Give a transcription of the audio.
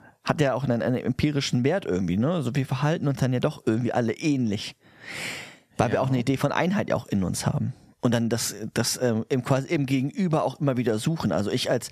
hat ja auch einen, einen empirischen Wert irgendwie ne also wir verhalten uns dann ja doch irgendwie alle ähnlich weil ja. wir auch eine Idee von Einheit auch in uns haben und dann das das ähm, im quasi im gegenüber auch immer wieder suchen. Also ich als